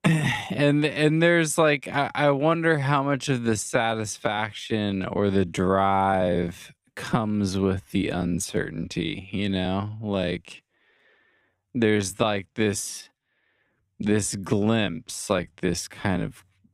and And there's like I wonder how much of the satisfaction or the drive comes with the uncertainty, you know, like there's like this this glimpse, like this kind of